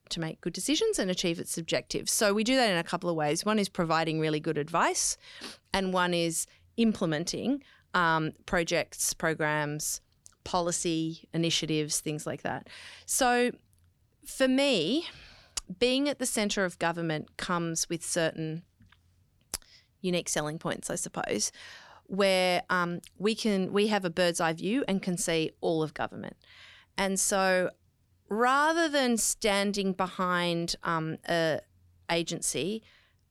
to make good decisions and achieve its objectives. So we do that in a couple of ways. One is providing really good advice, and one is implementing um, projects, programs, policy initiatives, things like that. So for me, being at the centre of government comes with certain. Unique selling points, I suppose, where um, we can we have a bird's eye view and can see all of government. And so, rather than standing behind um, a agency